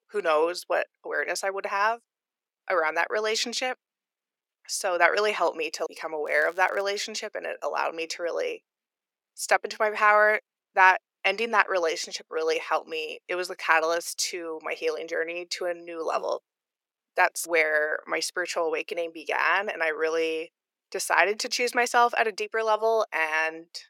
who knows what awareness I would have around that relationship. So that really helped me to become aware of that relationship and it allowed me to really step into my power. That ending that relationship really helped me. It was the catalyst to my healing journey to a new level. That's where my spiritual awakening began. And I really decided to choose myself at a deeper level and